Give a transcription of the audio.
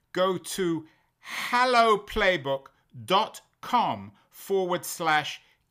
Go to Halloplaybook.com forward slash